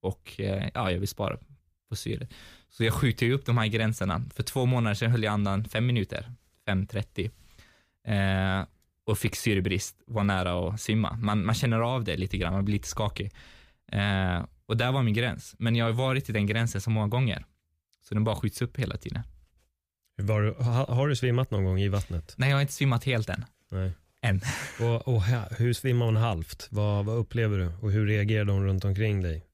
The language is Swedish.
och ja, jag vill spara på syre. Så jag skjuter upp de här gränserna. För två månader sedan höll jag andan fem minuter, 5.30 eh, och fick syrebrist, var nära att simma man, man känner av det lite grann, man blir lite skakig. Eh, och där var min gräns, men jag har varit i den gränsen så många gånger, så den bara skjuts upp hela tiden. Du, har du svimmat någon gång i vattnet? Nej, jag har inte svimmat helt än. Nej. än. Och, och, hur svimmar man halvt? Vad, vad upplever du? Och hur reagerar de runt omkring dig?